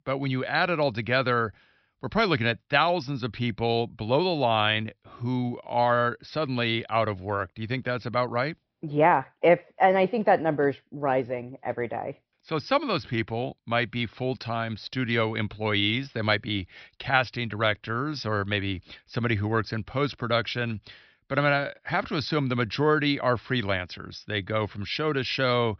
But when you add it all together, we're probably looking at thousands of people below the line who are suddenly out of work. Do you think that's about right? Yeah. If And I think that number is rising every day. So, some of those people might be full time studio employees. They might be casting directors or maybe somebody who works in post production. But I'm mean, going to have to assume the majority are freelancers. They go from show to show,